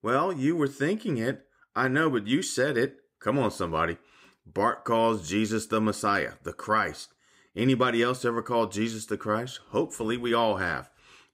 well, you were thinking it, I know, but you said it, come on somebody. Bart calls Jesus the Messiah, the Christ, anybody else ever called Jesus the Christ? Hopefully we all have,